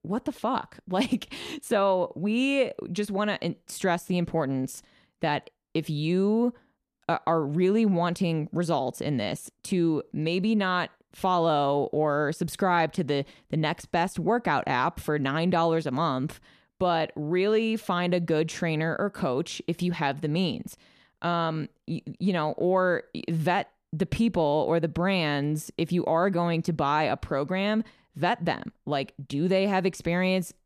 "What the fuck?" Like, so we just want to stress the importance that if you are really wanting results in this, to maybe not follow or subscribe to the the next best workout app for nine dollars a month, but really find a good trainer or coach if you have the means, um, you, you know, or vet the people or the brands if you are going to buy a program vet them like do they have experience